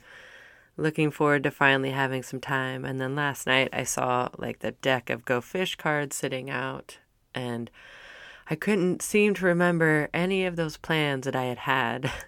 Looking forward to finally having some time. And then last night I saw like the deck of Go Fish cards sitting out, and I couldn't seem to remember any of those plans that I had had